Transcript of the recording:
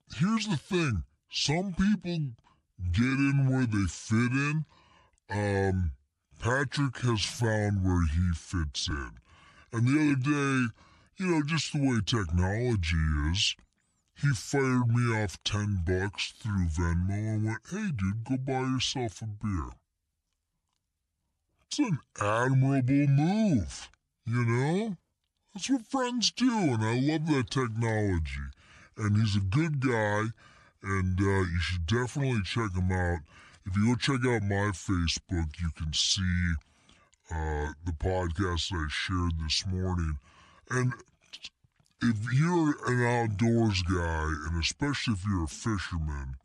Here's the thing. Some people get in where they fit in. Um, Patrick has found where he fits in. And the other day, you know, just the way technology is, he fired me off 10 bucks through Venmo and went, Hey, dude, go buy yourself a beer. It's an admirable move, you know? That's what friends do. And I love that technology. And he's a good guy. And uh, you should definitely check him out. If you go check out my Facebook, you can see uh, the podcast that I shared this morning. And if you're an outdoors guy, and especially if you're a fisherman,